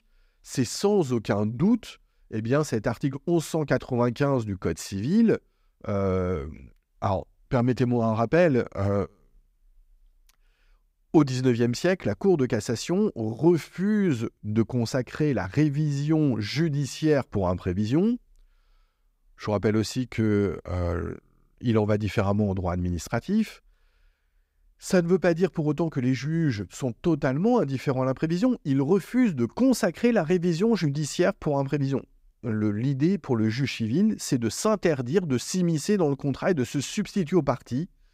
c'est sans aucun doute eh bien cet article 1195 du Code civil. Euh, alors, permettez-moi un rappel... Euh, au XIXe siècle, la Cour de cassation refuse de consacrer la révision judiciaire pour imprévision. Je rappelle aussi qu'il euh, en va différemment en droit administratif. Ça ne veut pas dire pour autant que les juges sont totalement indifférents à l'imprévision, ils refusent de consacrer la révision judiciaire pour imprévision. Le, l'idée pour le juge civil, c'est de s'interdire de s'immiscer dans le contrat et de se substituer au parti